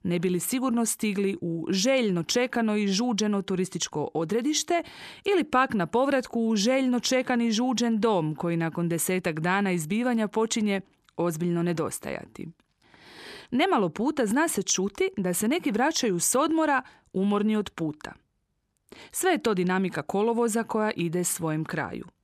ne bili sigurno stigli u željno čekano i žuđeno turističko odredište ili pak na povratku u željno čekan i žuđen dom koji nakon desetak dana izbivanja počinje ozbiljno nedostajati. Nemalo puta zna se čuti da se neki vraćaju s odmora umorni od puta. Sve je to dinamika kolovoza koja ide svojem kraju.